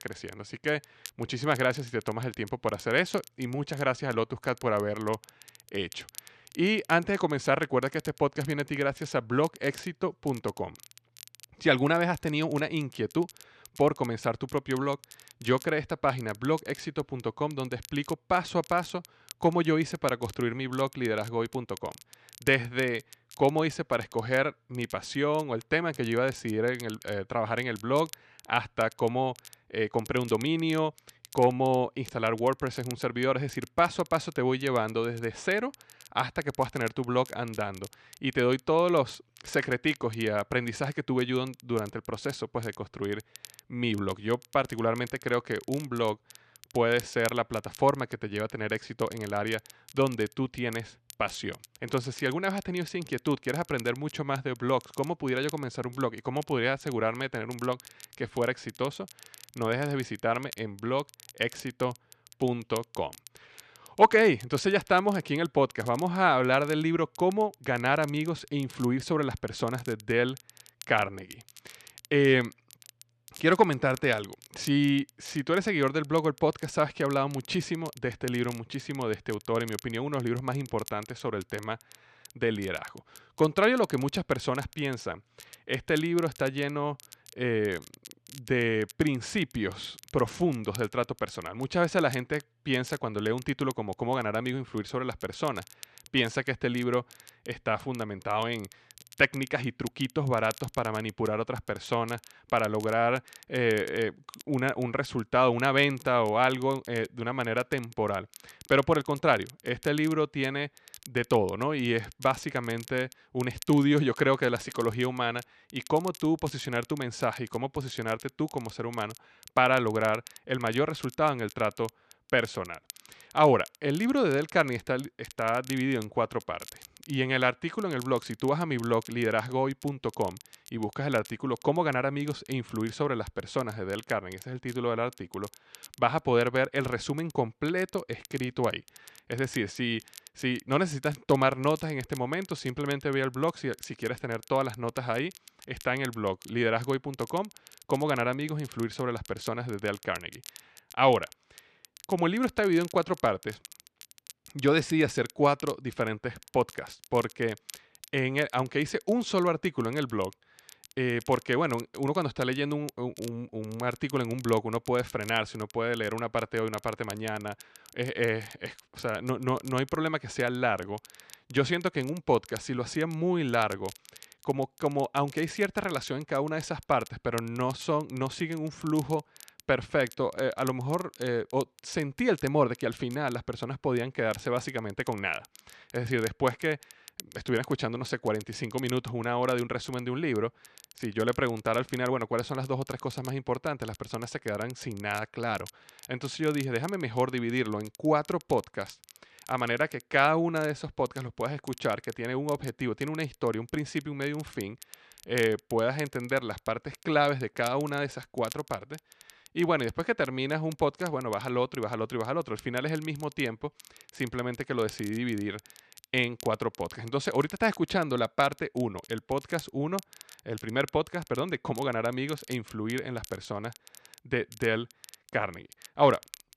creciendo. Así que muchísimas gracias si te tomas el tiempo por hacer eso y muchas gracias a Lotuscat por haberlo hecho. Y antes de comenzar recuerda que este podcast viene a ti gracias a blogexito.com. Si alguna vez has tenido una inquietud por comenzar tu propio blog, yo creé esta página blogexito.com donde explico paso a paso cómo yo hice para construir mi blog liderazgoy.com. desde Cómo hice para escoger mi pasión o el tema que yo iba a decidir en el, eh, trabajar en el blog, hasta cómo eh, compré un dominio, cómo instalar WordPress en un servidor, es decir, paso a paso te voy llevando desde cero hasta que puedas tener tu blog andando y te doy todos los secreticos y aprendizajes que tuve durante el proceso pues, de construir mi blog. Yo particularmente creo que un blog puede ser la plataforma que te lleva a tener éxito en el área donde tú tienes. Entonces, si alguna vez has tenido esa inquietud, quieres aprender mucho más de blogs, cómo pudiera yo comenzar un blog y cómo podría asegurarme de tener un blog que fuera exitoso, no dejes de visitarme en blogexito.com. Ok, entonces ya estamos aquí en el podcast. Vamos a hablar del libro Cómo ganar amigos e influir sobre las personas de Dell Carnegie. Eh, Quiero comentarte algo. Si, si tú eres seguidor del blog o el podcast, sabes que he hablado muchísimo de este libro, muchísimo de este autor, en mi opinión, uno de los libros más importantes sobre el tema del liderazgo. Contrario a lo que muchas personas piensan, este libro está lleno eh, de principios profundos del trato personal. Muchas veces la gente piensa cuando lee un título como cómo ganar amigos e influir sobre las personas. Piensa que este libro está fundamentado en técnicas y truquitos baratos para manipular a otras personas, para lograr eh, eh, una, un resultado, una venta o algo eh, de una manera temporal. Pero por el contrario, este libro tiene de todo, ¿no? Y es básicamente un estudio, yo creo que de la psicología humana y cómo tú posicionar tu mensaje y cómo posicionarte tú como ser humano para lograr el mayor resultado en el trato personal. Ahora, el libro de Del Carney está, está dividido en cuatro partes. Y en el artículo, en el blog, si tú vas a mi blog, liderazgoy.com, y buscas el artículo Cómo ganar amigos e influir sobre las personas de Dale Carnegie, ese es el título del artículo, vas a poder ver el resumen completo escrito ahí. Es decir, si, si no necesitas tomar notas en este momento, simplemente ve al blog, si, si quieres tener todas las notas ahí, está en el blog, liderazgoy.com, Cómo ganar amigos e influir sobre las personas de Dale Carnegie. Ahora, como el libro está dividido en cuatro partes, yo decidí hacer cuatro diferentes podcasts porque en el, aunque hice un solo artículo en el blog, eh, porque bueno, uno cuando está leyendo un, un, un artículo en un blog, uno puede frenarse, uno puede leer una parte hoy, una parte mañana, eh, eh, eh, o sea, no, no, no hay problema que sea largo. Yo siento que en un podcast, si lo hacía muy largo, como como aunque hay cierta relación en cada una de esas partes, pero no, son, no siguen un flujo. Perfecto. Eh, a lo mejor eh, oh, sentí el temor de que al final las personas podían quedarse básicamente con nada. Es decir, después que estuvieran escuchando, no sé, 45 minutos, una hora de un resumen de un libro, si yo le preguntara al final, bueno, ¿cuáles son las dos o tres cosas más importantes? Las personas se quedarán sin nada claro. Entonces yo dije, déjame mejor dividirlo en cuatro podcasts, a manera que cada uno de esos podcasts lo puedas escuchar, que tiene un objetivo, tiene una historia, un principio, un medio y un fin. Eh, puedas entender las partes claves de cada una de esas cuatro partes. Y bueno, después que terminas un podcast, bueno, vas al otro y vas al otro y vas al otro. al final es el mismo tiempo, simplemente que lo decidí dividir en cuatro podcasts. Entonces, ahorita estás escuchando la parte uno, el podcast uno, el primer podcast, perdón, de cómo ganar amigos e influir en las personas de Del Carnegie. Ahora,